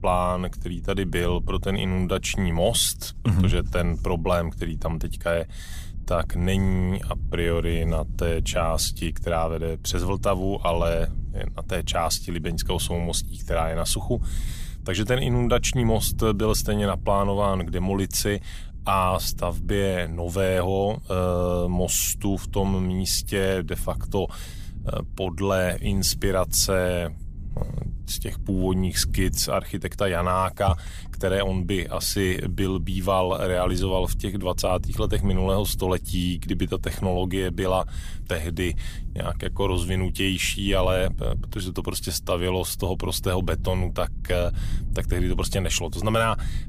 který tady byl pro ten inundační most, mm-hmm. protože ten problém, který tam teďka je, tak není a priori na té části, která vede přes Vltavu, ale na té části Libeňského soumostí, která je na Suchu. Takže ten inundační most byl stejně naplánován k demolici a stavbě nového e, mostu v tom místě, de facto e, podle inspirace z těch původních skic architekta Janáka, které on by asi byl býval, realizoval v těch 20. letech minulého století, kdyby ta technologie byla tehdy nějak jako rozvinutější, ale protože to prostě stavilo z toho prostého betonu, tak, tak tehdy to prostě nešlo. To znamená,